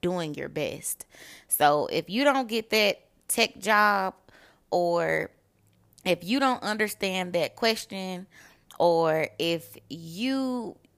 doing your best. So if you don't get that tech job, or if you don't understand that question, or if you,